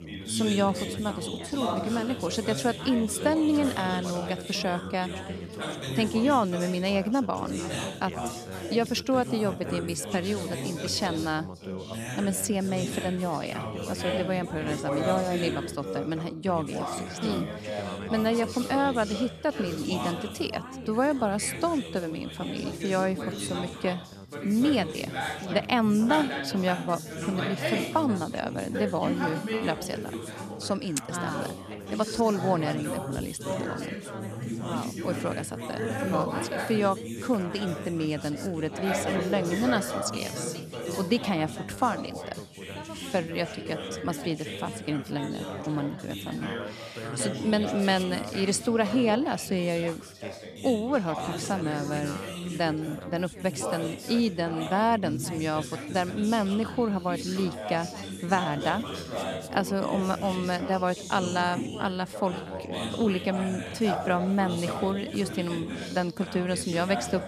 som jag har fått möta så otroligt mycket människor. Så att jag tror att inställningen är nog att försöka, tänker jag nu med mina egna barn, att jag förstår att det är jobbigt i en viss period att inte känna, ja men, se mig för den jag är. Alltså, det mm. var en period där jag jag är lill men jag är också Kristin. Mm. Men när jag kom över och hade hittat min identitet, då var jag bara stolt över min familj, för jag har ju fått så mycket med det. Yeah. Det enda som jag var kunde bli förbannade över, det var ju löpsedlar som inte ah, stämde. Jag var 12 år när jag ringde en journalist första gången wow. och ifrågasatte mm. vad den skrev. För jag kunde inte med den orättvisan och lögnerna som skrevs. Och det kan jag fortfarande inte. För jag tycker att man sprider för inte lögner om man inte vet sanningen. Så, men, men i det stora hela så är jag ju oerhört tacksam över den, den uppväxten i den världen som jag har fått, där människor har varit lika värda. Alltså, om, om det har varit alla, alla folk, olika typer av människor just inom den kulturen som jag växte